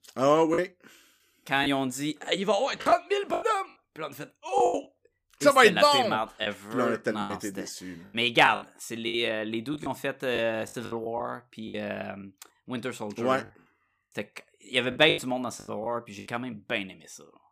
Ah oh, oui. Quand ils ont dit hey, Il va. avoir 30 mille, bonhommes! Puis on fait Oh! « Ça va être bon! » On a tellement non, été déçus. Mais regarde, c'est les, euh, les doutes qu'ont fait euh, Civil War puis euh, Winter Soldier. Ouais. C'était... Il y avait bien du monde dans Civil War puis j'ai quand même bien aimé ça.